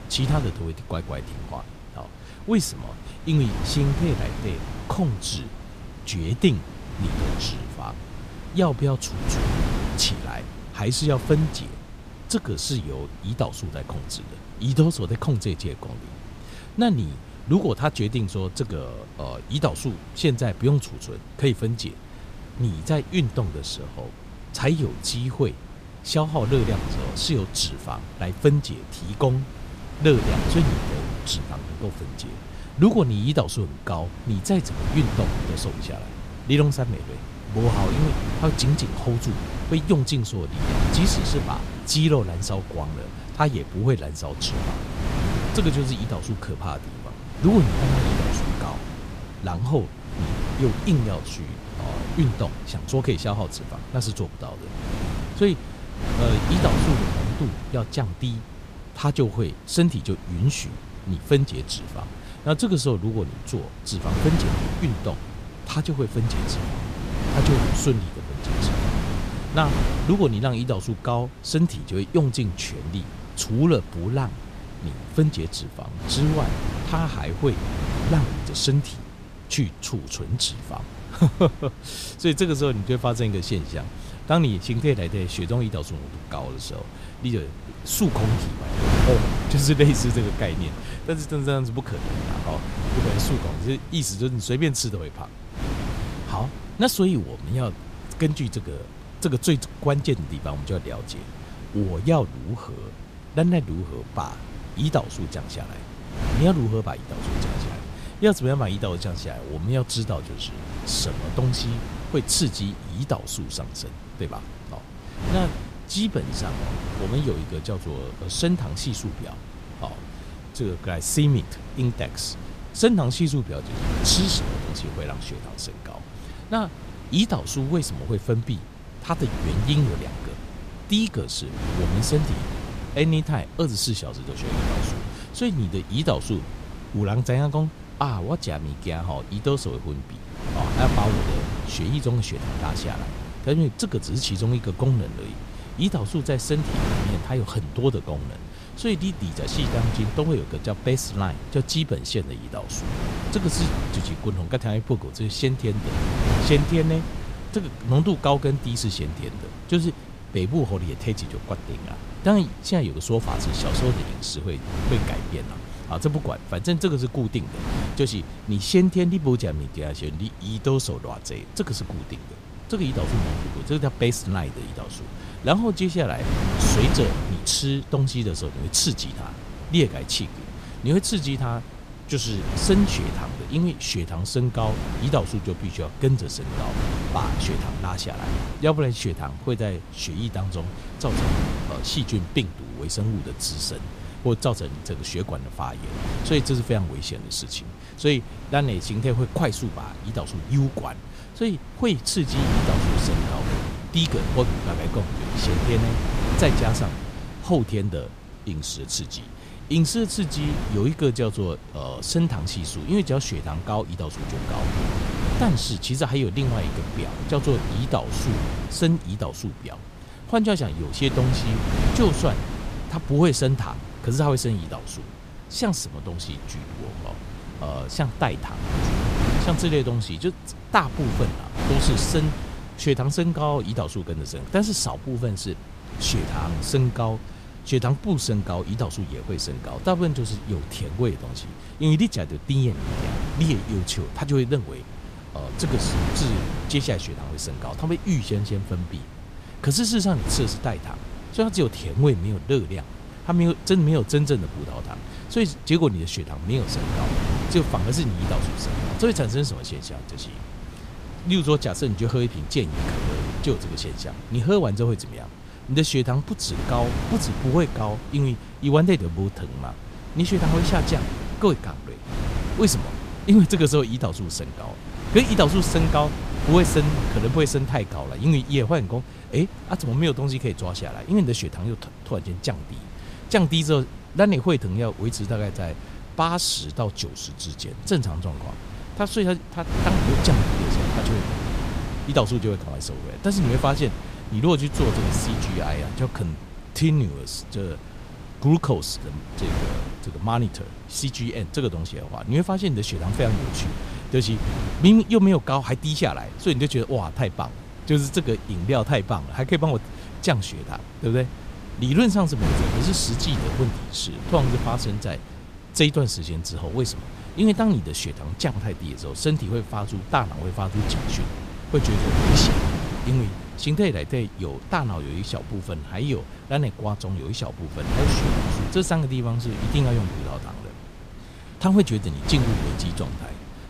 其他的都会乖乖听话。好，为什么？因为心态来的控制决定你的脂肪要不要储存起来，还是要分解。这个是由胰岛素在控制的，胰岛素在控制这個功能。那你如果他决定说这个呃胰岛素现在不用储存，可以分解，你在运动的时候才有机会消耗热量的时候是由脂肪来分解提供热量，所以你的脂肪能够分解。如果你胰岛素很高，你再怎么运动你都瘦不下来。尼龙山美瑞不好，因为它会紧紧 hold 住，会用尽所有力量，即使是把肌肉燃烧光了，它也不会燃烧脂肪。这个就是胰岛素可怕的地方。如果你让它胰岛素高，然后你又硬要去呃运动，想说可以消耗脂肪，那是做不到的。所以，呃，胰岛素的浓度要降低，它就会身体就允许你分解脂肪。那这个时候，如果你做脂肪分解的运动，它就会分解脂肪了，它就很顺利的分解脂肪。那如果你让胰岛素高，身体就会用尽全力，除了不让。你分解脂肪之外，它还会让你的身体去储存脂肪，所以这个时候你就會发生一个现象：，当你形退来的血中胰岛素浓度高的时候，你就速控体买多少？就是类似这个概念，但是真的这样子不可能啦。哈，不可能速控，意思就是你随便吃都会胖。好，那所以我们要根据这个这个最关键的地方，我们就要了解我要如何，那那如何把。胰岛素降下来，你要如何把胰岛素降下来？要怎么样把胰岛素降下来？我们要知道就是什么东西会刺激胰岛素上升，对吧？好，那基本上哦，我们有一个叫做呃升糖系数表，好，这个 glycemic index，升糖系数表就是吃什么东西会让血糖升高。那胰岛素为什么会分泌？它的原因有两个，第一个是我们身体。Any time，二十四小时都需要胰岛素，所以你的胰岛素，五郎怎样讲啊？我假米讲胰岛素会分泌，好，要把我的血液中的血糖拉下来。但是这个只是其中一个功能而已。胰岛素在身体里面，它有很多的功能。所以你你在细胞中都会有个叫 baseline，叫基本线的胰岛素。这个是就是共同跟台湾不够这是先天的。先天呢，这个浓度高跟低是先天的，就是北部和你的也太就刮定啊。当然，现在有个说法是，小时候的饮食会会改变了。好，这不管，反正这个是固定的，就是你先天低不讲糖给他性，你一岛手弱贼这个是固定的，这个胰岛素浓度高，这个叫 baseline 的胰岛素。然后接下来，随着你吃东西的时候，你会刺激它裂改器给，你会刺激它就是升血糖的，因为血糖升高，胰岛素就必须要跟着升高，把血糖拉下来，要不然血糖会在血液当中造成。呃，细菌、病毒、微生物的滋生，或造成这个血管的发炎，所以这是非常危险的事情。所以，当你先天会快速把胰岛素攸关，所以会刺激胰岛素升高的。第一个，我土大概讲就是先天呢，再加上后天的饮食的刺激，饮食的刺激有一个叫做呃升糖系数，因为只要血糖高，胰岛素就高。但是其实还有另外一个表叫做胰岛素升胰岛素表。换句话讲，有些东西就算它不会升糖，可是它会升胰岛素。像什么东西居多？哈，呃，像代糖居多，像这类东西，就大部分啦、啊、都是升血糖升高，胰岛素跟着升。但是少部分是血糖升高，血糖不升高，胰岛素也会升高。大部分就是有甜味的东西，因为你讲的甜嘢物件，你也要求，他就会认为，呃，这个是是接下来血糖会升高，他会预先先分泌。可是事实上，你吃的是代糖，所以它只有甜味，没有热量，它没有真的没有真正的葡萄糖，所以结果你的血糖没有升高，就反而是你胰岛素升高，这会产生什么现象？就是，例如说，假设你就喝一瓶健怡可乐，就有这个现象。你喝完之后会怎么样？你的血糖不止高，不止不会高，因为一完代的不疼嘛，你血糖会下降。各位港瑞，为什么？因为这个时候胰岛素升高了，可是胰岛素升高。不会升，可能不会升太高了，因为也会功能，哎、欸、啊，怎么没有东西可以抓下来？因为你的血糖又突突然间降低，降低之后，那你会疼要维持大概在八十到九十之间，正常状况。它所以它它，当你又降低的时候，它就会胰岛素就会赶快收回來。但是你会发现，你如果去做这个 CGI 啊，叫 Continuous 这。Glucose 的这个这个 monitor c g n 这个东西的话，你会发现你的血糖非常有趣，就是明明又没有高，还低下来，所以你就觉得哇太棒了，就是这个饮料太棒了，还可以帮我降血糖，对不对？理论上是没有错，可是实际的问题是，通常是发生在这一段时间之后。为什么？因为当你的血糖降太低的时候，身体会发出大脑会发出警讯，会觉得说危险了。因为新陈代谢有大脑有一小部分，还有蓝那瓜中有一小部分，还有血红素，这三个地方是一定要用葡萄糖的。他们会觉得你进入危机状态